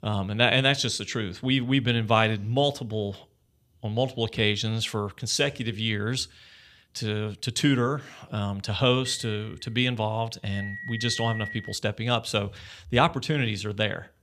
um, and that and that's just the truth. We we've, we've been invited multiple, on multiple occasions for consecutive years, to to tutor, um, to host, to to be involved, and we just don't have enough people stepping up. So the opportunities are there